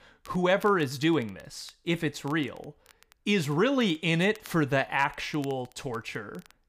Whoever is doing this, if it's real, is really in it for the actual torture